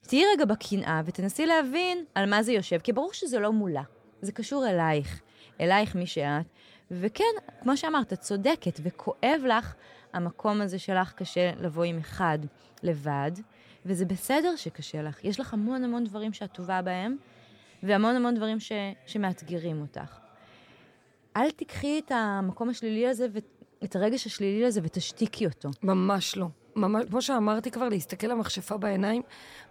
תהיי רגע בקנאה ותנסי להבין על מה זה יושב, כי ברור שזה לא מולה, זה קשור אלייך, אלייך מי שאת, וכן, כמו שאמרת, את צודקת וכואב לך, המקום הזה שלך קשה לבוא עם אחד לבד. וזה בסדר שקשה לך, יש לך המון המון דברים שאת טובה בהם, והמון המון דברים ש... שמאתגרים אותך. אל תיקחי את המקום השלילי הזה, ו... את הרגש השלילי הזה, ותשתיקי אותו. ממש לא. ממש, כמו שאמרתי כבר, להסתכל למכשפה בעיניים,